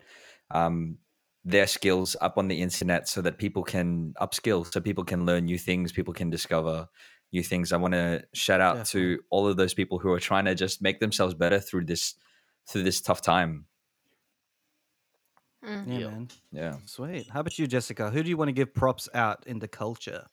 um, their skills up on the internet so that people can upskill, so people can learn new things, people can discover new things. I want to shout out yeah. to all of those people who are trying to just make themselves better through this through this tough time. Mm. yeah man yeah sweet how about you jessica who do you want to give props out in the culture